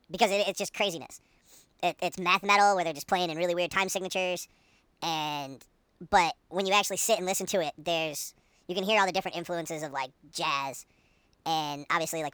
because it, it's just craziness. It, it's math metal where they're just playing in really weird time signatures, and but. When you actually sit and listen to it, there's. You can hear all the different influences of, like, jazz and obviously,